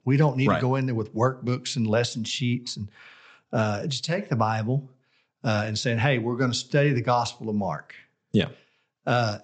we don't need right. to go in there with workbooks and lesson sheets and uh, just take the bible uh, and say hey we're going to study the gospel of mark yeah uh,